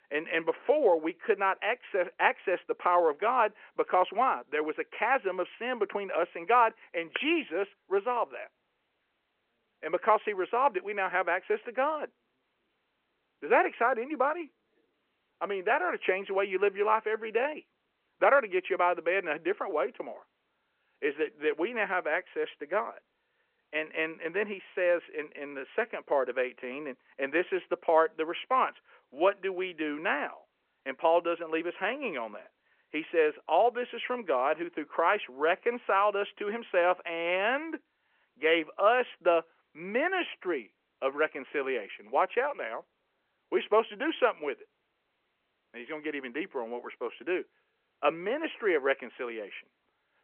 And, and before, we could not access, access the power of God because why? There was a chasm of sin between us and God, and Jesus resolved that. And because He resolved it, we now have access to God. Does that excite anybody? I mean, that ought to change the way you live your life every day that ought to get you out of the bed in a different way tomorrow is that, that we now have access to god and, and, and then he says in, in the second part of 18 and, and this is the part the response what do we do now and paul doesn't leave us hanging on that he says all this is from god who through christ reconciled us to himself and gave us the ministry of reconciliation watch out now we're supposed to do something with it and he's going to get even deeper on what we're supposed to do a ministry of reconciliation.